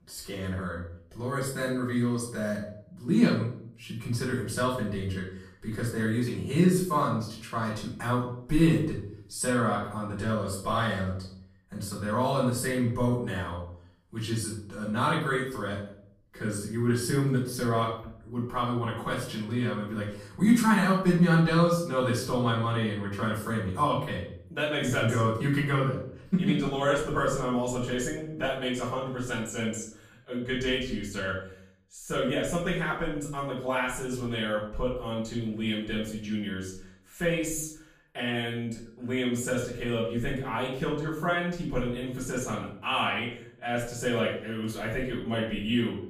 scan her. Dolores then reveals that Liam. Should consider himself in danger because they are using his funds to try to outbid Serac on the Delos buyout. And so they're all in the same boat now, which is a, a, not a great threat because you would assume that Serac would probably want to question Liam and be like, were you trying to outbid me on Delos? No, they stole my money and were trying to frame me. Oh, okay. That makes you sense. Can go, you can go then. you mean Dolores, the person I'm also chasing? That makes a 100% sense. Good day to you, sir. So yeah, something happens on the glasses when they are put onto Liam Dempsey Jr.'s face and Liam says to Caleb, "You think I killed your friend?" He put an emphasis on I as to say like it was I think it might be you,